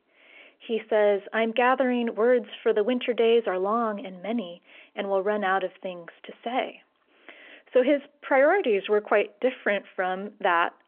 he says i'm gathering words for the winter days are long and many and will run out of things to say so his priorities were quite different from that